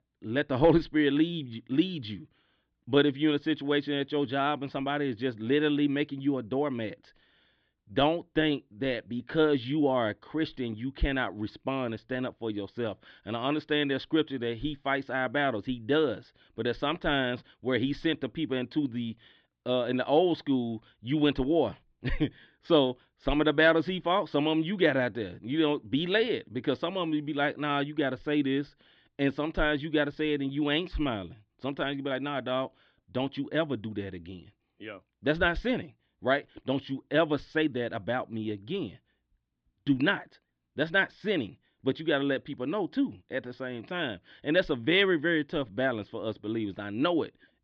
let the Holy Spirit lead lead you. But if you're in a situation at your job and somebody is just literally making you a doormat, don't think that because you are a Christian, you cannot respond and stand up for yourself. And I understand there's scripture that he fights our battles. He does. But there's sometimes where he sent the people into the uh in the old school, you went to war. so some of the battles he fought, some of them you got out there. You don't know, be led because some of them you be like, nah, you gotta say this. And sometimes you gotta say it and you ain't smiling. Sometimes you be like, Nah, dog, don't you ever do that again. Yeah, that's not sinning, right? Don't you ever say that about me again? Do not. That's not sinning. But you gotta let people know too, at the same time, and that's a very, very tough balance for us believers. I know it.